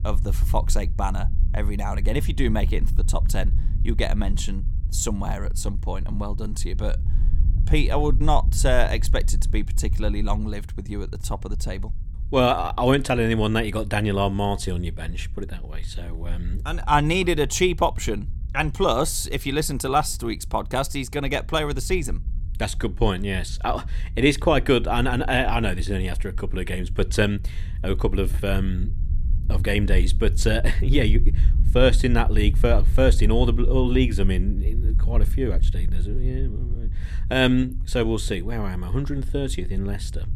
of the fox egg banner every now and again if you do make it into the top ten you'll get a mention somewhere at some point and well done to you but pete i would not uh, expect it to be particularly long lived with you at the top of the table well i, I won't tell anyone that you've got daniel R. marty on your bench put it that way so um... and i needed a cheap option and plus, if you listen to last week's podcast, he's going to get Player of the Season. That's a good point. Yes, oh, it is quite good. And, and uh, I know this is only after a couple of games, but um, a couple of um, of game days. But uh, yeah, you, first in that league, first in all the all leagues. I mean, in quite a few actually. There's Um. So we'll see. Where well, I am, one hundred thirtieth in Leicester.